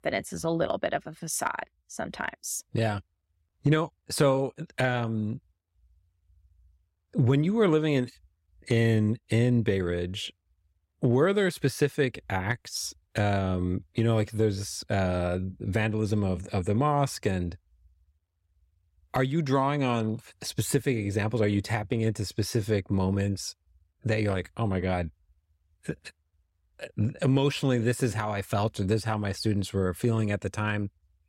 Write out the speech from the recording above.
is a little bit of a facade sometimes yeah you know so um, when you were living in in in Bay Ridge, were there specific acts um you know like there's uh vandalism of, of the mosque and are you drawing on specific examples are you tapping into specific moments that you're like, "Oh my God, emotionally, this is how I felt or this is how my students were feeling at the time.